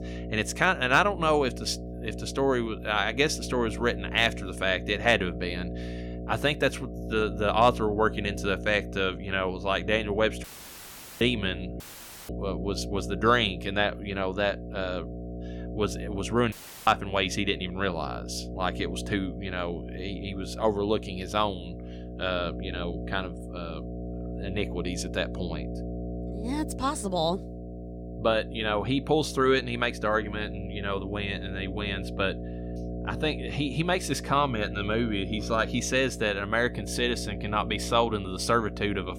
and it's kind of, and I don't know if the, if the story was, I guess the story was written after the fact it had to have been, I think that's what the, the author working into the effect of, you know, it was like Daniel Webster's demon, was, was the drink. And that, you know, that, uh, was, it was ruining life in ways he didn't even realize like it was too, you know, he, he was overlooking his own, uh you know kind of uh iniquities at that point yeah it's possible but you know he pulls through it and he makes the argument and you know the win and they wins but i think he he makes this comment in the movie he's like he says that an american citizen cannot be sold into the servitude of a